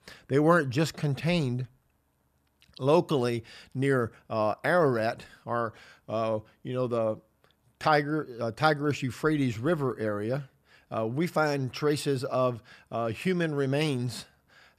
they weren't just contained locally near uh, ararat or uh, you know the Tiger, uh, tigris-euphrates river area uh, we find traces of uh, human remains